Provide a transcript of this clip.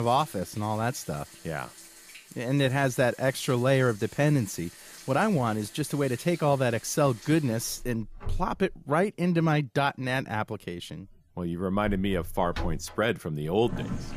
Office and all that stuff. Yeah and it has that extra layer of dependency. What I want is just a way to take all that Excel goodness and plop it right into my .net application. Well, you reminded me of FarPoint Spread from the old days.